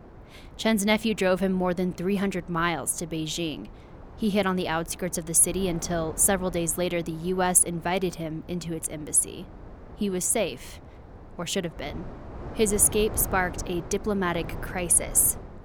Chen's nephew drove him more than 300 miles to Beijing. He hid on the outskirts of the city until several days later the U.S. invited him into its embassy. He was safe, or should have been. His escape sparked a diplomatic crisis.